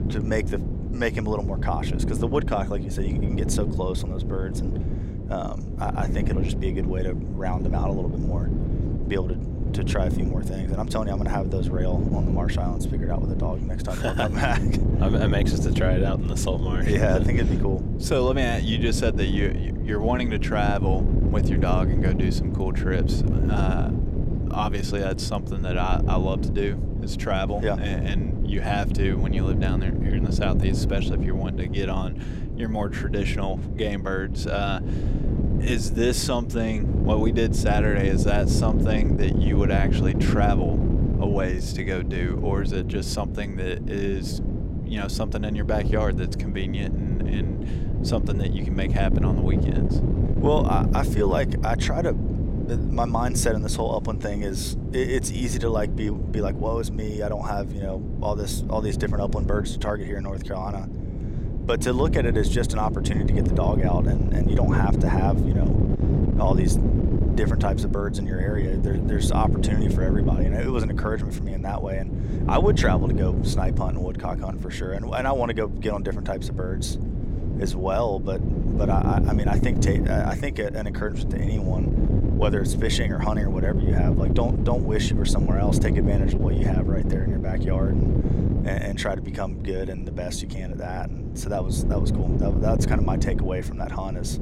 to make the make him a little more cautious because the woodcock like you said you can, you can get so close on those birds and um I, I think it'll just be a good way to round them out a little bit more be able to to try a few more things and i'm telling you i'm gonna have those rail on the marsh islands figured out with a dog next time i come back i'm anxious to try it out in the salt marsh yeah so. i think it'd be cool so let me add you just said that you you're wanting to travel with your dog and go do some cool trips uh obviously that's something that I, I love to do is travel yeah. and, and you have to when you live down there here in the Southeast, especially if you're wanting to get on your more traditional game birds. Uh, is this something, what well, we did Saturday, is that something that you would actually travel a ways to go do, or is it just something that is, you know, something in your backyard that's convenient and, and something that you can make happen on the weekends? Well, I, I feel like I try to my mindset in this whole upland thing is it's easy to like be be like what was me i don't have you know all this all these different upland birds to target here in north carolina but to look at it as just an opportunity to get the dog out and and you don't have to have you know all these different types of birds in your area there, there's opportunity for everybody and it was an encouragement for me in that way and i would travel to go snipe hunt and woodcock hunt for sure and and i want to go get on different types of birds as well but but i i mean i think ta- i think a, an encouragement to anyone whether it's fishing or hunting or whatever you have, like, don't, don't wish you were somewhere else. Take advantage of what you have right there in your backyard and, and, and try to become good and the best you can at that. And so that was, that was cool. That, that's kind of my takeaway from that hunt is